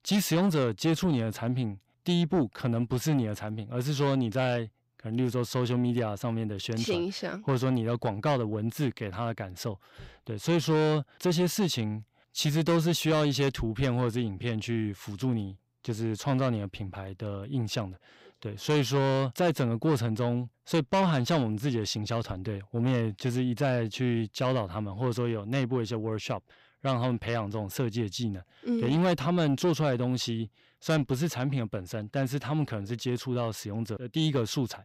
其实使用者接触你的产品第一步可能不是你的产品，而是说你在，可能例如说 social media 上面的宣传，或者说你的广告的文字给他的感受。对，所以说这些事情其实都是需要一些图片或者是影片去辅助你，就是创造你的品牌的印象的。对，所以说在整个过程中，所以包含像我们自己的行销团队，我们也就是一再去教导他们，或者说有内部一些 workshop。让他们培养这种设计的技能、嗯，对，因为他们做出来的东西虽然不是产品的本身，但是他们可能是接触到使用者的第一个素